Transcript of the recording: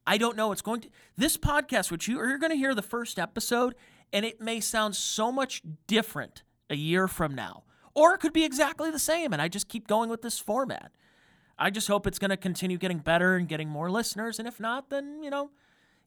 I don't know. It's going to this podcast, which you or you're going to hear the first episode. And it may sound so much different a year from now. Or it could be exactly the same and I just keep going with this format. I just hope it's going to continue getting better and getting more listeners. And if not, then, you know,